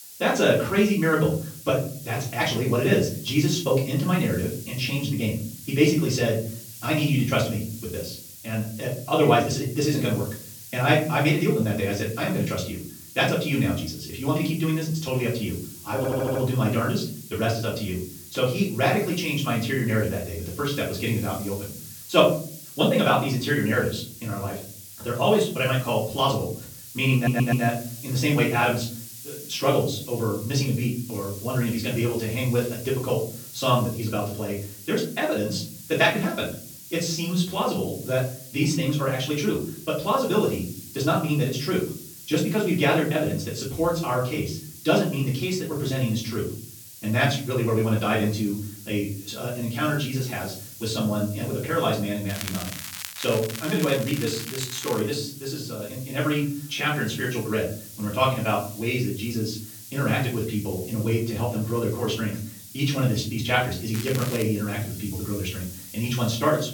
that's a crazy miracle that's actually what it is. Jesus spoke into my narrative and changed the game. He basically said, "I need you to trust me with this. And uh, otherwise this is this isn't going to work. and i I made a deal with him that day. I said, I am going to trust you. That's up to you now, Jesus. If you want me to keep doing this, it's totally up to you. I will do my darndest. The rest is up to you. So he radically changed my interior narrative that day, but the first step was getting it out in the open. So, one thing about these interior narratives in our life, they're always what I might call plausible, meaning that in the same way Adam's struggles over missing a beat or wondering if he's going to be able to hang with a difficult song that he's about to play, there's evidence that that could happen. It seems plausible that these things are actually true, but plausibility does not mean that it's true just because we've gathered evidence that supports our case doesn't mean the case that we're presenting is true and that's really where we want to dive into a, uh, an encounter jesus has with someone you know, with a paralyzed man in matthew 9 so i'm going to go ahead and read this this story this this is uh, in, in every chapter in spiritual grit when we're talking about ways that jesus Interacted with people in a way to help them grow their core strength. Each one of this, these chapters is a different way he interacted with people to grow their strength, and each one starts